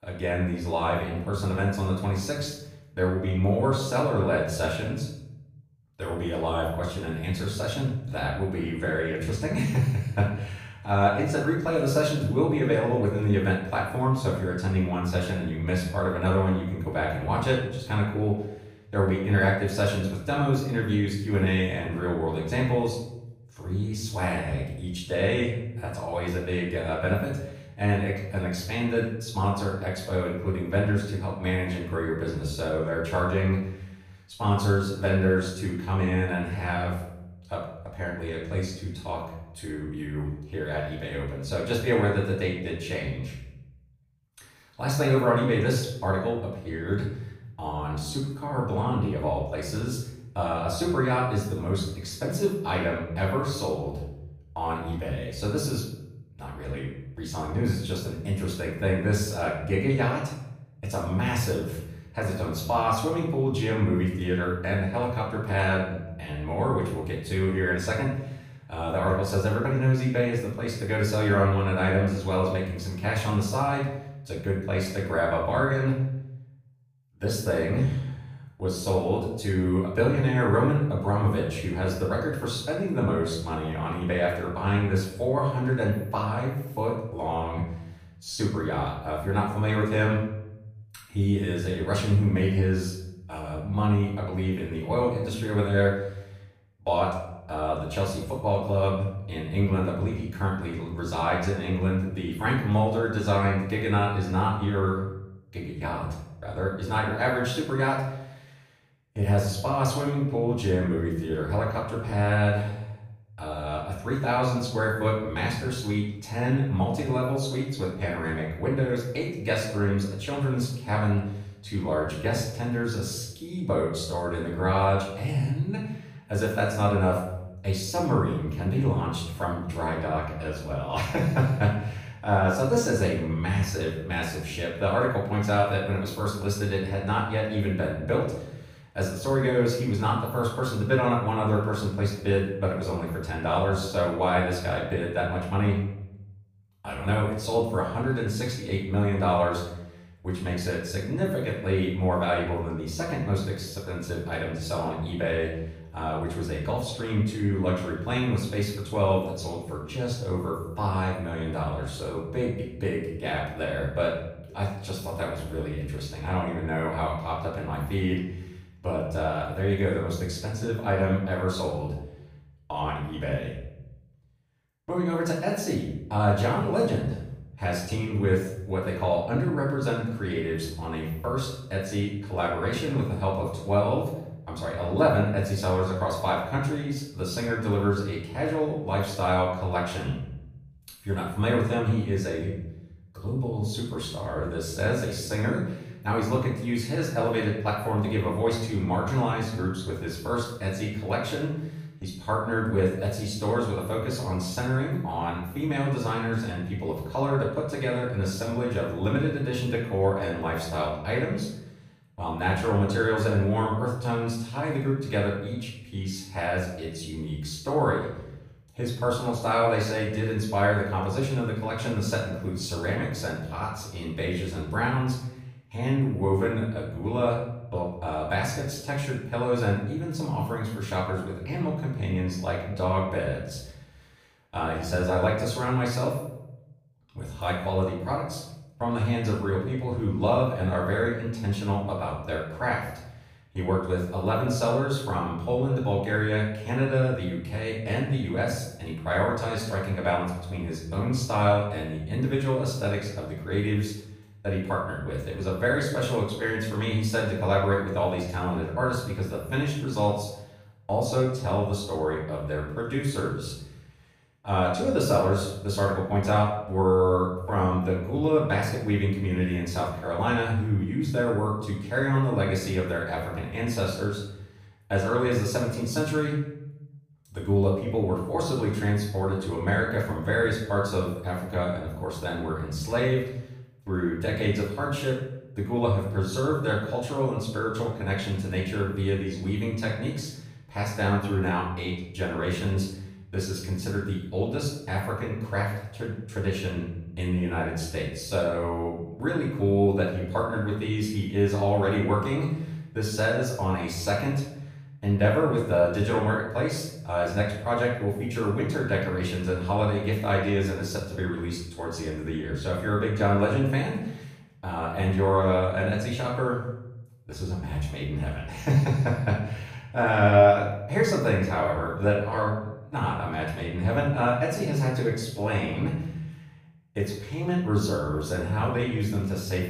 again, these live in person events on the 26th. There will be more seller led sessions, there will be a live question and answer session. That will be very interesting. Uh, instant replay of the sessions will be available within the event platform so if you're attending one session and you miss part of another one you can go back and watch it which is kind of cool there will be interactive sessions with demos interviews q&a and real world examples free swag each day that's always a big uh, benefit and an expanded sponsor expo including vendors to help manage and grow your business so they're charging sponsors vendors to come in and have a, apparently a place to talk to you here at eBay Open. So just be aware that the date did change. Last thing over on eBay, this article appeared on Supercar Blondie of all places. Uh, a super yacht is the most expensive item ever sold on eBay. So this is not really reselling news, it's just an interesting thing. This uh, Giga Yacht, it's a massive, has its own spa, swimming pool, gym, movie theater, and helicopter pad, and more, which we'll get to here in a second. Uh, the article says everybody knows eBay is the place to go to sell your unwanted items as well as making some cash on the side. It's a good place to grab a bargain. This thing was sold to a billionaire, Roman Abramovich, who has the record for spending the most money on eBay after buying this 405 foot long super yacht. Uh, if you're not familiar with him, he is a Russian who made his uh, money, I believe, in the oil industry over there, bought. Uh, the Chelsea Football Club in England. I believe he currently l- resides in England. The Frank Mulder designed Giganaut is not your giga yacht. Rather, is not your average super yacht. It has a spa, swimming pool, gym, movie theater, helicopter pad, uh, a three thousand square foot master suite, ten multi level suites with panoramic windows, eight guest rooms, a children's cabin, two large guest tenders, a ski boat stored in the garage, and. As if that's not enough, a submarine can be launched from dry dock as well. uh, so, this is a massive, massive ship. The article points out that when it was first listed, it had not yet even been built. As the story goes, he was not the first person to bid on it. One other person placed a bid, but it was only for $10. So, why this guy bid that much money? I don't know. It sold for $168 million, which makes it significantly more valuable than the second most expensive item to sell on eBay. Uh, which was a Gulfstream 2 luxury plane with space for 12 that sold for just over $5 million. So, big, big gap there. But I just thought that was really interesting. I don't even know how it popped up in my feed. But uh, there you go. The most expensive item ever sold on eBay. Moving over to Etsy. Uh, John Legend has teamed with what they call underrepresented creatives on a first Etsy collaboration with the help of 12. I'm sorry, 11 Etsy sellers across five countries. The singer delivers a casual lifestyle collection. If you're not familiar with him, he is a global superstar, this says, a singer. Now he's looking to use his elevated platform to give a voice to marginalized groups with his first Etsy collection. He's partnered with Etsy stores with a focus on centering on female designers and people of color to put together an assemblage of limited edition decor and lifestyle items. While natural materials and warm earth tones tie the group together, each piece has its unique story. His personal style, they say, did inspire the composition of the collection. The set includes ceramics and pots in beiges and browns, hand woven agula baskets, textured pillows, and even some offerings for shoppers with animal companions like dog beds. Uh, he says, I like to surround myself with high quality products. From the hands of real people who love and are very intentional about their craft. He worked with 11 sellers from Poland, to Bulgaria, Canada, the UK, and the US, and he prioritized striking a balance between his own style and the individual aesthetics of the creatives that he partnered with. It was a very special experience for me, he said, to collaborate with all these talented artists because the finished results also tell the story of their producers. Uh, two of the sellers, this article points out, were from the Gula basket weaving community in South Carolina who used their work to carry on the legacy of their African ancestors. As early as the 17th century, the Gula people were forcibly transported to America from various parts of Africa and, of course, then were enslaved. Through decades of hardship, the Gula have preserved their cultural and spiritual connection to nature via these weaving techniques passed down through now eight generations. This is considered the oldest African craft tra- tradition in the United States. So, really cool that he partnered with these. He is already working, this says, on a second endeavor with the digital marketplace. Uh, his next project will feature winter decorations and holiday gift ideas and is set to be released towards the end of the year. So, if you're a big John Legend fan uh, and you're a, an Etsy shopper, this is a match made in heaven. uh, here's some things, however, that are not a match made in heaven. Uh, Etsy has had to explain its payment reserves and how they use them to